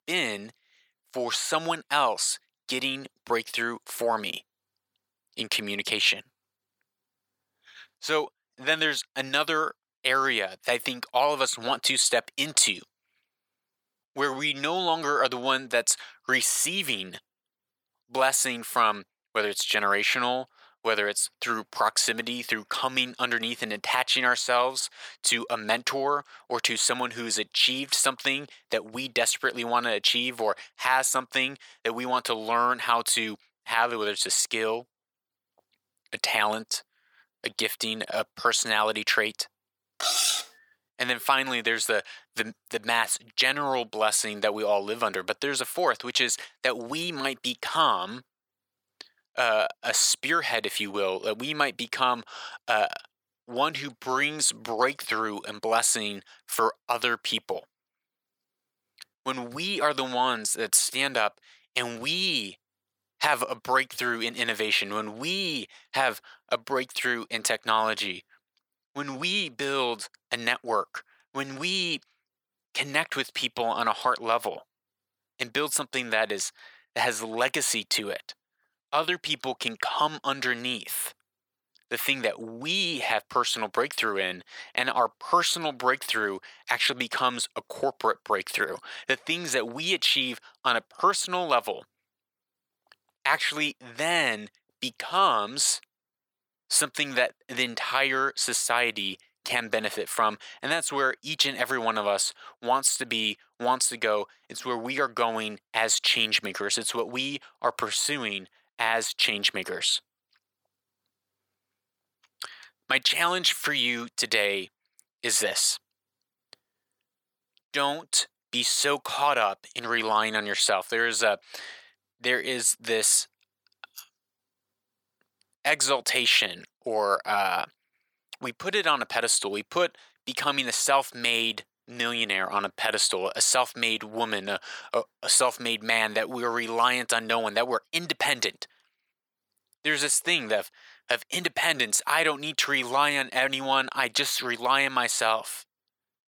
been for someone else getting breakthrough for me in communication. So then there's another area that I think all of us want to step into where we no longer are the one that's receiving blessing from whether it's generational whether it's through proximity through coming underneath and attaching ourselves to a mentor or to someone who's achieved something that we desperately want to achieve or has something that we want to learn how to have it whether it's a skill a talent a gifting a personality trait and then finally there's the, the the mass general blessing that we all live under but there's a fourth which is that we might become a spearhead, if you will, that we might become uh, one who brings breakthrough and blessing for other people. When we are the ones that stand up, and we have a breakthrough in innovation, when we have a breakthrough in technology, when we build a network, when we connect with people on a heart level, and build something that is that has legacy to it other people can come underneath the thing that we have personal breakthrough in and our personal breakthrough actually becomes a corporate breakthrough the things that we achieve on a personal level actually then becomes something that the entire society can benefit from and that's where each and every one of us wants to be wants to go it's where we are going as change makers it's what we are pursuing as changemakers, my challenge for you today is this: Don't be so caught up in relying on yourself. There is a, there is this exaltation, or uh, we put it on a pedestal. We put becoming a self-made. Millionaire on a pedestal, a self made woman, a, a, a self made man, that we're reliant on no one, that we're independent. There's this thing that of, of independence. I don't need to rely on anyone. I just rely on myself.